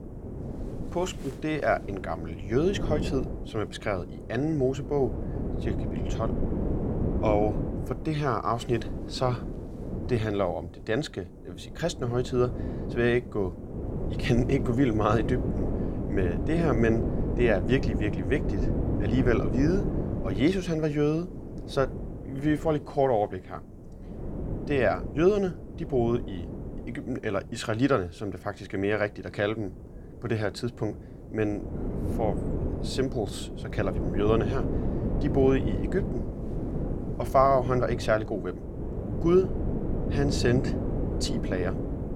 Påsken det er en gammel jødisk højtid, som er beskrevet i anden Mosebog, cirka kapitel 12. Og for det her afsnit, så det handler jo om det danske, det vil sige kristne højtider, så vil jeg ikke gå, igen, ikke gå vildt meget i dybden med det her, men det er virkelig, virkelig vigtigt alligevel at vide, og Jesus han var jøde, så vi får et kort overblik her. Det er jøderne, de boede i eller israelitterne, som det faktisk er mere rigtigt at kalde dem på det her tidspunkt, men for simples, så kalder vi dem jøderne her, de boede i Ægypten, og far han var ikke særlig god ved dem. Gud, han sendte 10 plager,